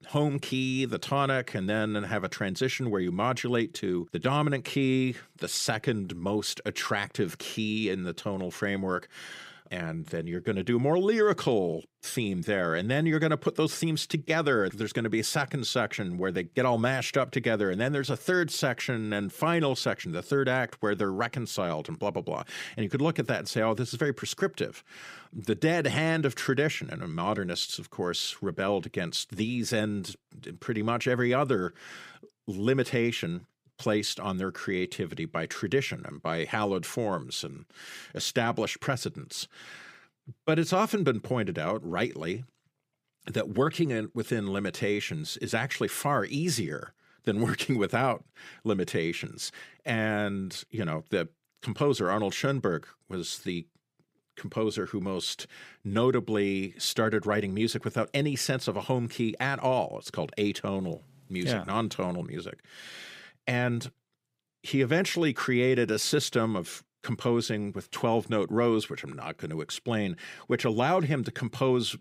home key, the tonic, and then have a transition where you modulate to the dominant key, the second most attractive key in the tonal framework. And then you're going to do a more lyrical theme there. And then you're going to put those themes together. There's going to be a second section where they get all mashed up together. And then there's a third section and final section, the third act, where they're reconciled and blah, blah, blah. And you could look at that and say, oh, this is very prescriptive. The dead hand of tradition. And modernists, of course, rebelled against these and pretty much every other limitation. Placed on their creativity by tradition and by hallowed forms and established precedents. But it's often been pointed out, rightly, that working within limitations is actually far easier than working without limitations. And, you know, the composer Arnold Schoenberg was the composer who most notably started writing music without any sense of a home key at all. It's called atonal music, yeah. non tonal music and he eventually created a system of composing with 12-note rows which i'm not going to explain which allowed him to compose